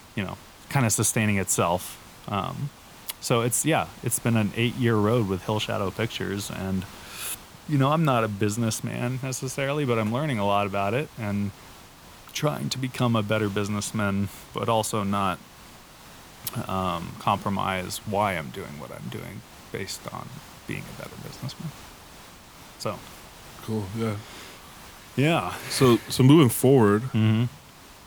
you know, kind of sustaining itself. Um, so it's, yeah, it's been an eight year road with Hill Shadow Pictures. And, you know, I'm not a businessman necessarily, but I'm learning a lot about it and trying to become a better businessman, but also not um, compromise why I'm doing what I'm doing based on being a better businessman so cool yeah yeah so so moving forward mm-hmm.